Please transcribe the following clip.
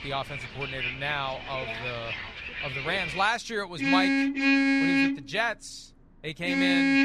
the offensive coordinator now of the of the Rams. Last year it was Mike when he was with the Jets they came in